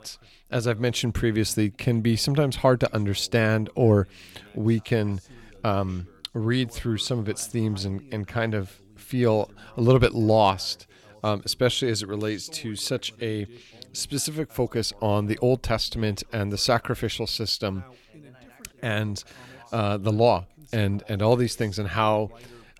as I've mentioned previously can be sometimes hard to understand or we can um, Read through some of its themes and, and kind of feel a little bit lost, um, especially as it relates to such a specific focus on the Old Testament and the sacrificial system and uh, the law and and all these things and how uh,